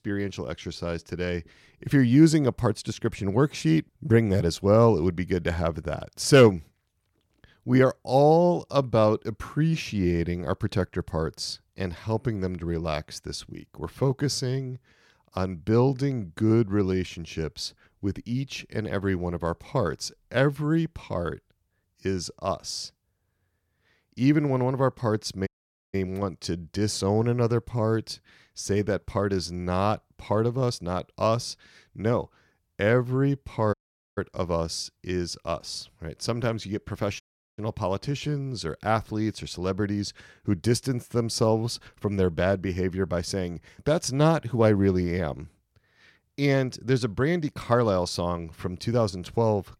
exercise today. If you're using a parts description worksheet, bring that as well. It would be good to have that. So we are all about appreciating our protector parts and helping them to relax this week. We're focusing on building good relationships with each and every one of our parts every part is us even when one of our parts may want to disown another part say that part is not part of us not us no every part of us is us right sometimes you get professional politicians or athletes or celebrities who distance themselves from their bad behavior by saying that's not who I really am and there's a brandy carlisle song from 2012